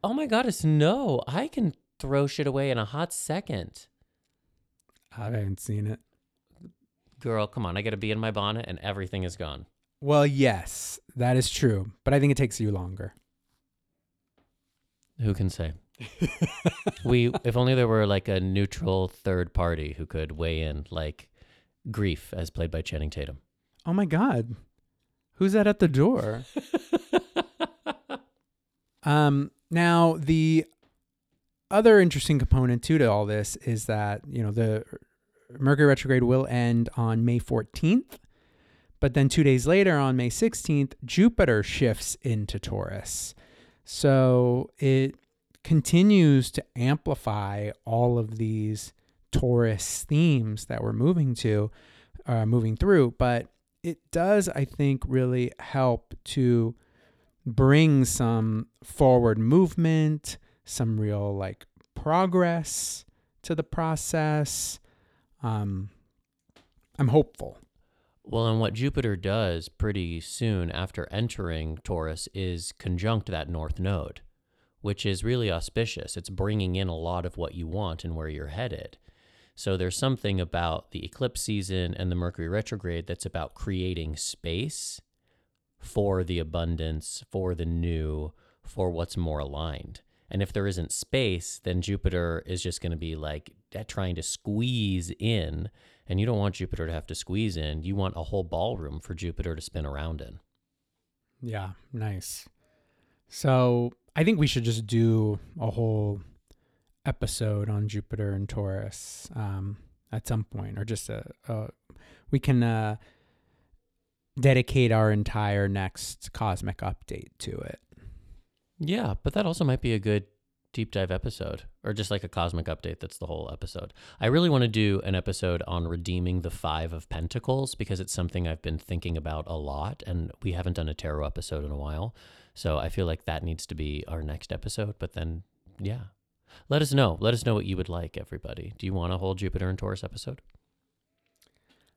Oh my God, it's no. I can throw shit away in a hot second. I haven't seen it. Girl, come on, I gotta be in my bonnet and everything is gone. Well, yes, that is true. but I think it takes you longer. Who can say? we if only there were like a neutral third party who could weigh in like grief as played by Channing Tatum. Oh my God. Who's that at the door? um, now, the other interesting component too to all this is that you know the Mercury retrograde will end on May 14th, but then two days later on May 16th, Jupiter shifts into Taurus, so it continues to amplify all of these Taurus themes that we're moving to, uh, moving through, but. It does, I think, really help to bring some forward movement, some real like progress to the process. Um, I'm hopeful. Well, and what Jupiter does pretty soon after entering Taurus is conjunct that north node, which is really auspicious. It's bringing in a lot of what you want and where you're headed. So, there's something about the eclipse season and the Mercury retrograde that's about creating space for the abundance, for the new, for what's more aligned. And if there isn't space, then Jupiter is just going to be like trying to squeeze in. And you don't want Jupiter to have to squeeze in. You want a whole ballroom for Jupiter to spin around in. Yeah, nice. So, I think we should just do a whole. Episode on Jupiter and Taurus um, at some point, or just a, a we can uh, dedicate our entire next cosmic update to it. Yeah, but that also might be a good deep dive episode, or just like a cosmic update that's the whole episode. I really want to do an episode on redeeming the five of pentacles because it's something I've been thinking about a lot, and we haven't done a tarot episode in a while. So I feel like that needs to be our next episode, but then yeah. Let us know. Let us know what you would like, everybody. Do you want a whole Jupiter and Taurus episode?